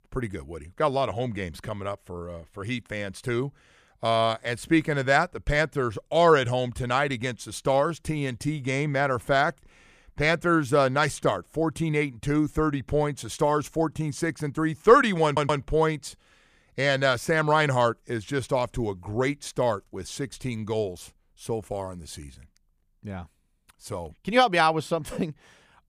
Pretty good, Woody. Got a lot of home games coming up for uh, for Heat fans, too. Uh, and speaking of that, the Panthers are at home tonight against the Stars. TNT game, matter of fact. Panthers, uh, nice start. 14, 8, and 2, 30 points. The Stars, 14, 6, and 3, 31 points. And uh, Sam Reinhart is just off to a great start with 16 goals. So far in the season, yeah. So, can you help me out with something?